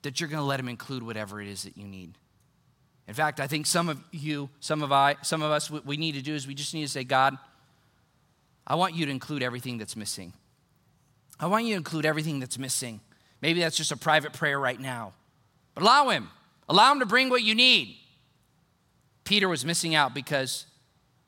that you're going to let him include whatever it is that you need. in fact, i think some of you, some of i, some of us, what we need to do is we just need to say, god, i want you to include everything that's missing. i want you to include everything that's missing. maybe that's just a private prayer right now. but allow him. Allow him to bring what you need. Peter was missing out because